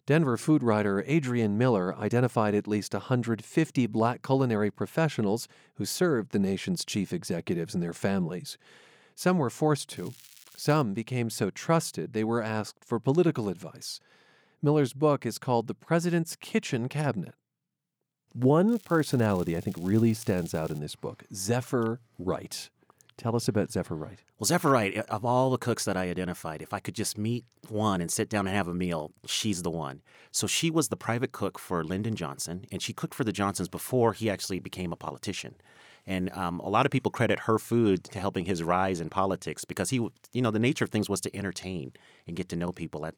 Denver food writer Adrian Miller identified at least 150 black culinary professionals who served the nation's chief executives and their families. Some were forced to, some became so trusted they were asked for political advice. Miller's book is called The President's Kitchen Cabinet. One personality I think really stands out in this book, Zephyr Wright. Tell us about Zephyr Wright. Well, Zephyr Wright of all the cooks that I identified, if I could just meet one and sit down and have a meal, she's the one. So she was the private cook for Lyndon Johnson and she cooked for the Johnsons before he actually became a politician. And um, a lot of people credit her food to helping his rise in politics because he, you know, the nature of things was to entertain and get to know people at,